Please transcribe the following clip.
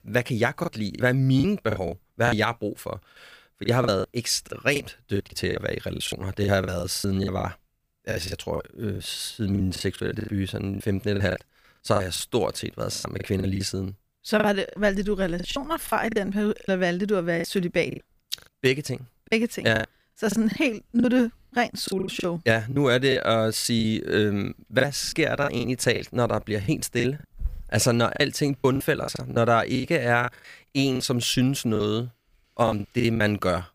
hvad, kan jeg godt lide? Hvad er mine behov? Hvad har jeg brug for? For jeg har været ekstremt dygtig til at være i relationer. Det har jeg været, siden jeg var, altså jeg tror, øh, siden min seksuelle debut, sådan 15 halvt, så har jeg stort set været sammen med kvinder lige siden. Så var det, valgte du relationer fra i den periode, eller valgte du at være i celibat? Begge ting. Begge ting. Ja. Så sådan helt, nu er det rent soloshow. Ja, nu er det at sige, øh, hvad sker der egentlig talt, når der bliver helt stille? Altså, når alting bundfælder sig, når der ikke er en, som synes noget om det, man gør,